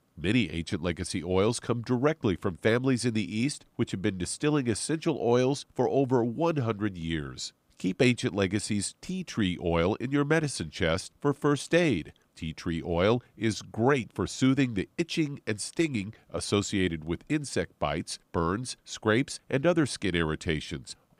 Many Ancient Legacy oils come directly from families in the East which have been distilling essential oils for over one hundred years. Keep Ancient Legacy's tea tree oil in your medicine chest for first aid. Tea tree oil is great for soothing the itching and stinging associated with insect bites, burns, scrapes, and other skin irritations.